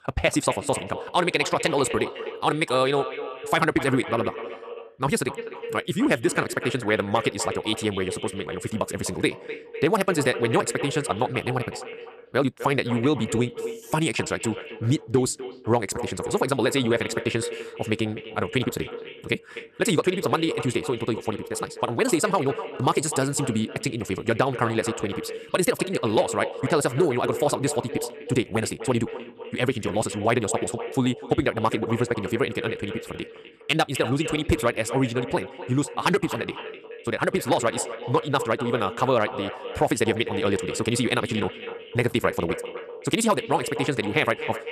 a passive source of income. I want to make an extra ten dollars per day i want to make uh you know 500 pips every week blah blah blah now here's the thing right if you have this kind of expectations where the market is like your atm where you're supposed to make like you know 50 bucks every single day then what happens is that when your expectations are not met then what happens well you find that you will be doing funny actions right to meet those wrong expectations of yours so for example let's say you have an expectations of making i don't know 20 pips a day Okay, let's say you got 20 pips on Monday and Tuesday, so in total you got 40 pips, that's nice. But on Wednesday, somehow, you know, the market just doesn't seem to be acting in your favor. You're down currently, let's say, 20 pips. But instead of taking a loss, right, you tell yourself, no, you know, I gotta force out this 40 pips today, Wednesday. So what do you do? You average into your losses, you widen your stop loss, hopefully, hoping that the market would reverse back in your favor and you can earn that 20 pips for the day. End up, instead of losing 20 pips, right, as originally planned, you lose hundred pips on that day, so that hundred pips loss, right, is not enough, to, right, to even uh cover right the profits that you have made on the earlier two days. So can you see you end up actually you know negative, right, for the week? So can you see how that wrong expectations that you have, right, of